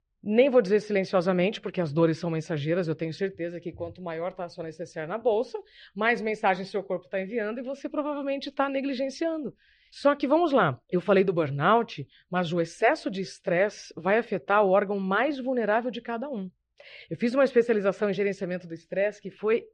Nem vou dizer silenciosamente, porque as dores são mensageiras. Eu tenho certeza que quanto maior tá a sua necessária na bolsa, mais mensagem seu corpo está enviando e você provavelmente está negligenciando. Só que vamos lá: eu falei do burnout, mas o excesso de stress vai afetar o órgão mais vulnerável de cada um. Eu fiz uma especialização em gerenciamento do estresse que foi